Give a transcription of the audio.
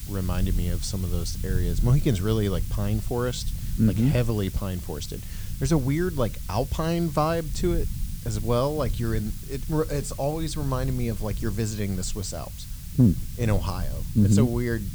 reminded me of some of those areas. Mohican's really like pine forest, mm-hmm. like heavily pine forested. There's a weird like alpine vibe to it as well. Like you're in it. Re- it's always reminded me of like you're visiting the Swiss Alps mm. in Ohio. Mm-hmm. It's a weird,